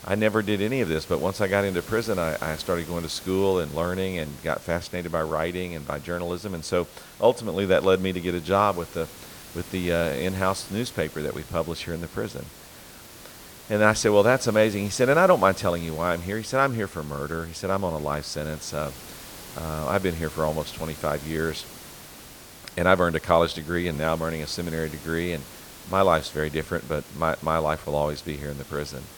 I never did any of this, but once I got into prison, I, I started going to school and learning, and got fascinated by writing and by journalism, and so ultimately that led me to get a job with the with the uh, in house newspaper that we publish here in the prison. And I said, well, that's amazing. He said, and I don't mind telling you why I'm here. He said, I'm here for murder. He said, I'm on a life sentence. Uh, uh, I've been here for almost 25 years, and I've earned a college degree, and now I'm earning a seminary degree, and my life's very different, but my, my life will always be here in the prison.